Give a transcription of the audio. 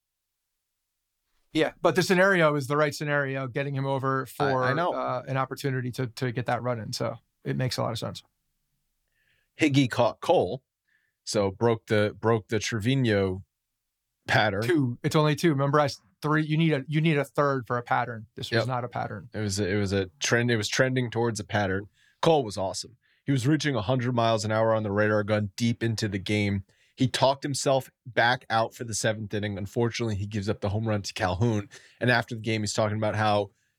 Yeah, but the scenario is the right scenario, getting him over for I, I know. Uh, an opportunity to to get that run in. So it makes a lot of sense. Higgy caught Cole. So broke the broke the Trevino pattern. Two, it's only two. Remember, I said three. You need a you need a third for a pattern. This yep. was not a pattern. It was a, it was a trend. It was trending towards a pattern. Cole was awesome. He was reaching hundred miles an hour on the radar gun deep into the game. He talked himself back out for the seventh inning. Unfortunately, he gives up the home run to Calhoun. And after the game, he's talking about how